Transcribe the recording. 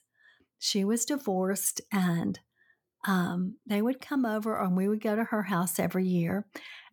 she was divorced and um, they would come over and we would go to her house every year